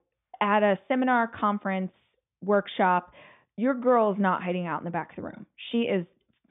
at a seminar, conference, workshop, your girl's not hiding out in the back of the room. She is